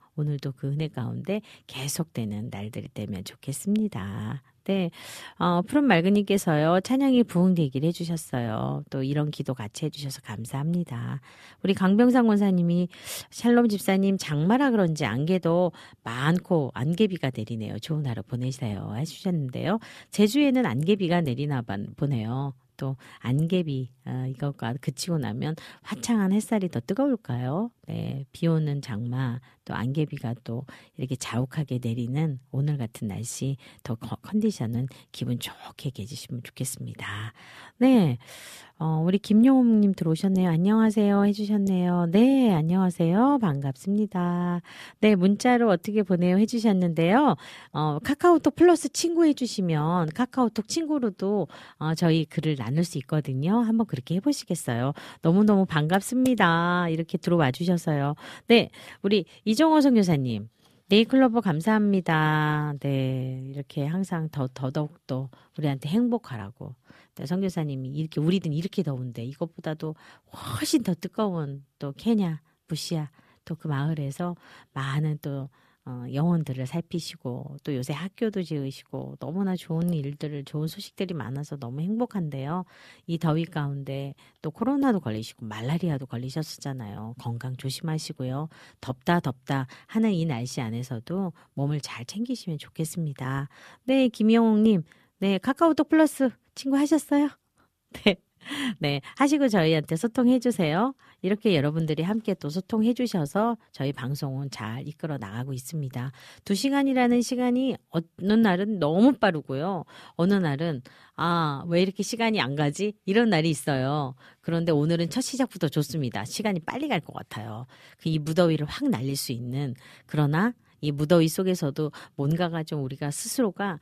오늘도 그 은혜 가운데 계속되는 날들 되면 좋겠습니다. 네. 어, 푸른 말그님께서요. 찬양이 부흥되기를 해주셨어요. 또 이런 기도 같이 해주셔서 감사합니다. 우리 강병상 권사님이 샬롬 집사님 장마라 그런지 안개도 많고 안개비가 내리네요. 좋은 하루 보내세요. 해주셨는데요. 제주에는 안개비가 내리나 보네요. 또 안개비 아, 이것과 그치고 나면 화창한 햇살이 더 뜨거울까요? 네 비오는 장마 또 안개비가 또 이렇게 자욱하게 내리는 오늘 같은 날씨 더 컨디션은 기분 좋게 계시시면 좋겠습니다. 네 어, 우리 김용호님 들어오셨네요. 안녕하세요. 해주셨네요. 네 안녕하세요. 반갑습니다. 네 문자로 어떻게 보내요? 해주셨는데요. 어, 카카오톡 플러스 친구 해주시면 카카오톡 친구로도 어, 저희 글을 할수 있거든요. 한번 그렇게 해보시겠어요? 너무 너무 반갑습니다. 이렇게 들어와주셔서요. 네, 우리 이정호 선교사님 네이클로버 감사합니다. 네 이렇게 항상 더, 더더욱 또 우리한테 행복하라고. 선교사님이 이렇게 우리든 이렇게 더운데 이것보다도 훨씬 더 뜨거운 또 케냐, 부시아 또그 마을에서 많은 또 어, 영혼들을 살피시고 또 요새 학교도 지으시고 너무나 좋은 일들을 좋은 소식들이 많아서 너무 행복한데요. 이 더위 가운데 또 코로나도 걸리시고 말라리아도 걸리셨었잖아요. 건강 조심하시고요. 덥다 덥다 하는 이 날씨 안에서도 몸을 잘 챙기시면 좋겠습니다. 네, 김영웅님. 네, 카카오톡 플러스 친구 하셨어요? 네. 네. 하시고 저희한테 소통해주세요. 이렇게 여러분들이 함께 또 소통해주셔서 저희 방송은 잘 이끌어 나가고 있습니다. 두 시간이라는 시간이 어느 날은 너무 빠르고요. 어느 날은, 아, 왜 이렇게 시간이 안 가지? 이런 날이 있어요. 그런데 오늘은 첫 시작부터 좋습니다. 시간이 빨리 갈것 같아요. 그이 무더위를 확 날릴 수 있는. 그러나, 이 무더위 속에서도 뭔가가 좀 우리가 스스로가